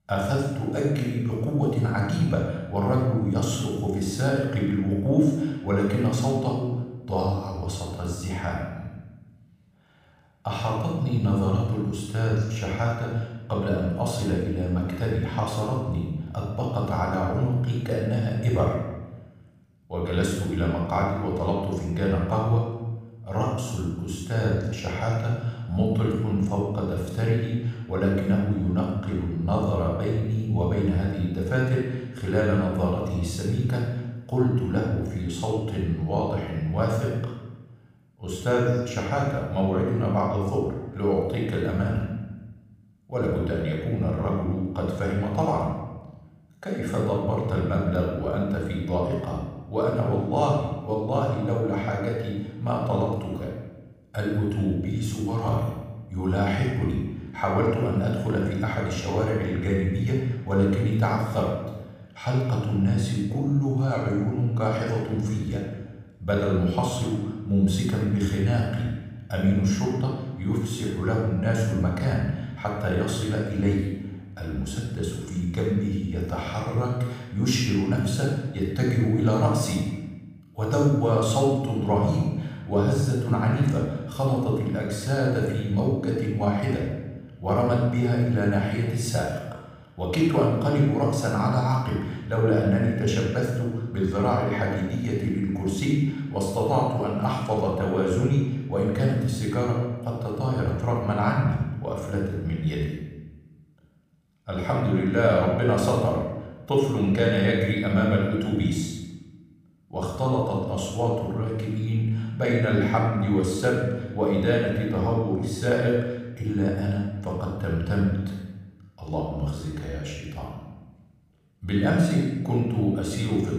أجري بقوة عجيبة والرجل يصرخ في السائق بالوقوف ولكن صوته ضاع وسط الزحام. أحاطتني نظرات الأستاذ شحاتة قبل أن أصل إلى مكتبي حاصرتني أطبقت على عنقي كأنها إبر. وجلست الى مقعدي وطلبت فنجان قهوه راس الاستاذ شحاته مطرق فوق دفتره ولكنه ينقل النظر بيني وبين هذه الدفاتر خلال نظارته السميكه قلت له في صوت واضح واثق استاذ شحاته موعدنا بعد الظهر لاعطيك الامانه ولابد ان يكون الرجل قد فهم طبعا كيف دبرت المبلغ وانت في ضائقه وانا والله والله لولا حاجتي ما طلبتك الاتوبيس ورائي يلاحقني حاولت ان ادخل في احد الشوارع الجانبيه ولكني تعثرت حلقه الناس كلها عيون جاحظه في بدا المحصل ممسكا بخناقي امين الشرطه يفسح له الناس المكان حتى يصل الي المسدس في جنبه يتحرك يشهر نفسه يتجه إلى رأسي، ودوى صوت رهيب وهزة عنيفة خلطت الأجساد في موجة واحدة ورمت بها إلى ناحية السائق، وكدت أنقلب رأسا على عقب لولا أنني تشبثت بالذراع الحديدية للكرسي واستطعت أن أحفظ توازني وإن كانت السيجارة قد تطايرت رغما عني وأفلتت من يدي. الحمد لله ربنا سطر طفل كان يجري أمام الأتوبيس واختلطت أصوات الراكبين بين الحمد والسب وإدانة تهور السائق إلا أنا فقد تمتمت اللهم اخزك يا شيطان بالأمس كنت أسير في